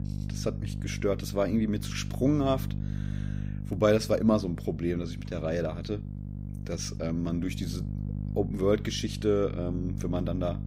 das hat mich gestört. Das war irgendwie mir zu sprunghaft. Wobei das war immer so ein Problem, dass ich mit der Reihe da hatte, dass ähm, man durch diese Open-World-Geschichte, ähm, wenn man dann da